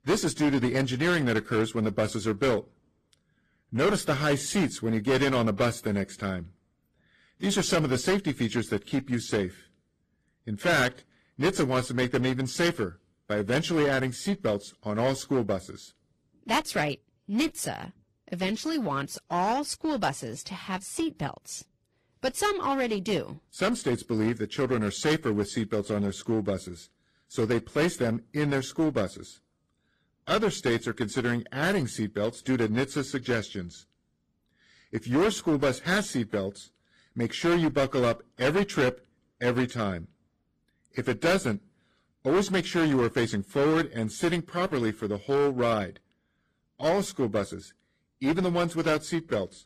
This is due to the engineering that occurs when the buses are built. Notice the high seats when you get in on the bus the next time. These are some of the safety features that keep you safe. In fact, NHTSA wants to make them even safer by eventually adding seatbelts on all school buses. That's right, NHTSA eventually wants all school buses to have seatbelts, but some already do. Some states believe that children are safer with seatbelts on their school buses, so they place them in their school buses. Other states are considering adding seatbelts due to NHTSA's suggestions. If your school bus has seatbelts, Make sure you buckle up every trip, every time. If it doesn't, always make sure you are facing forward and sitting properly for the whole ride. All school buses, even the ones without seatbelts,